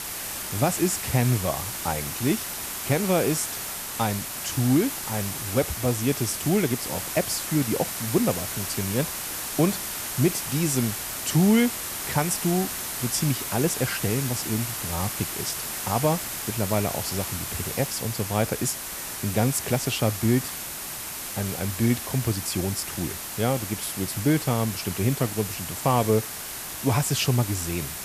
Was ist Canva eigentlich? Canva ist ein Tool, ein webbasiertes Tool. Da gibt es auch Apps für, die auch wunderbar funktionieren. Und mit diesem Tool kannst du so Ziemlich alles erstellen, was irgendwie Grafik ist. Aber mittlerweile auch so Sachen wie PDFs und so weiter ist ein ganz klassischer Bild, ein, ein Bildkompositionstool. Ja, du gibst, willst ein Bild haben, bestimmte Hintergrund, bestimmte Farbe. Du hast es schon mal gesehen.